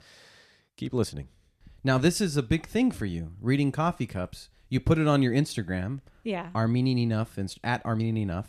keep listening. Now, this is a big thing for you. Reading coffee cups. You put it on your Instagram. Yeah, Armenian enough, inst- and at Armenian